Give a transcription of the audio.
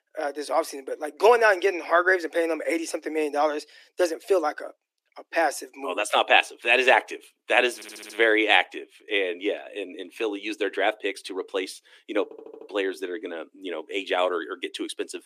uh, this obviously – But like going out and getting Hargraves and paying them 80 something million dollars doesn't feel like a, a passive move. Well, oh, that's not passive. That is active. That is very active. And yeah, and, and Philly used their draft picks to replace, you know, players that are going to, you know, age out or, or get too expensive